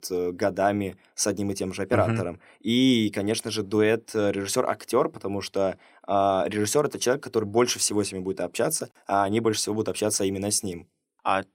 годами с одним и тем же оператором. Uh-huh. И, конечно же, дуэт режиссер-актер, потому что режиссер — это человек, который больше всего с ними будет общаться, а они больше всего будут общаться именно с ним. А